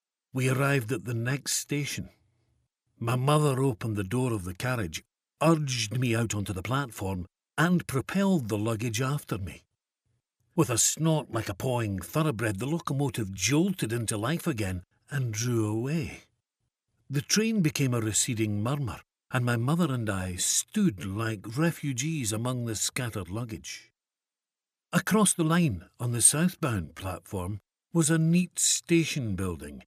we arrived at the next station. My mother opened the door of the carriage, urged me out onto the platform, and propelled the luggage after me. With a snort like a pawing thoroughbred, the locomotive jolted into life again and drew away. The train became a receding murmur, and my mother and I stood like refugees among the scattered luggage. Across the line, on the southbound platform, was a neat station building